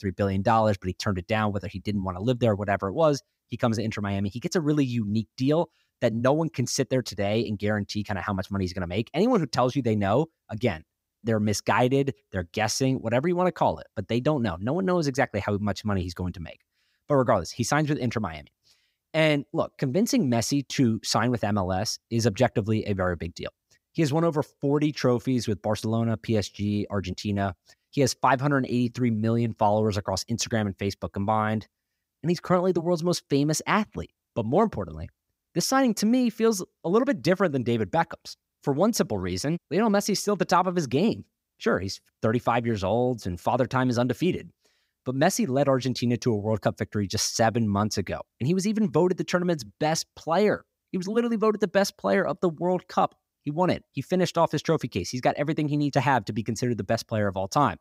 billion dollars, but he turned it down. Whether he didn't want to live there, or whatever it was, he comes to Inter Miami. He gets a really unique deal that no one can sit there today and guarantee kind of how much money he's going to make. Anyone who tells you they know, again, they're misguided. They're guessing, whatever you want to call it, but they don't know. No one knows exactly how much money he's going to make. But regardless, he signs with Inter Miami. And look, convincing Messi to sign with MLS is objectively a very big deal. He has won over 40 trophies with Barcelona, PSG, Argentina. He has 583 million followers across Instagram and Facebook combined, and he's currently the world's most famous athlete. But more importantly, this signing to me feels a little bit different than David Beckham's. For one simple reason, Lionel Messi is still at the top of his game. Sure, he's 35 years old, and Father Time is undefeated. But Messi led Argentina to a World Cup victory just seven months ago. And he was even voted the tournament's best player. He was literally voted the best player of the World Cup. He won it. He finished off his trophy case. He's got everything he needs to have to be considered the best player of all